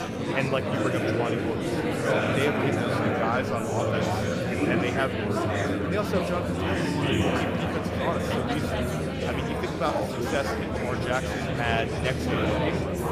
and like you bring up Jelani Woods, like they have interesting guys on the offense, they did, they and they sure have, do. and they also have Jonathan Taylor. We'll keep defenses honest, so these. I mean you think about the success that Lamar Jackson had next to Mark Ingram